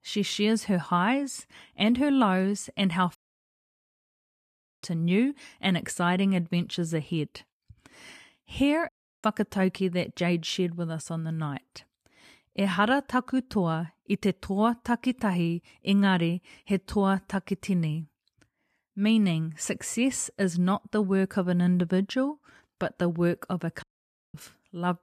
She shares her highs and her lows and how to new and exciting adventures ahead. Here whakatauki that Jade shared with us on the night. E hara taku toa i te toa takitahi engari he toa takitini. Meaning, success is not the work of an individual, but the work of a collective. Love